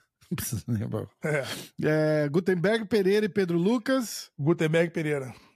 Não é. é, Gutenberg, Pereira e Pedro Lucas. Gutenberg, Pereira.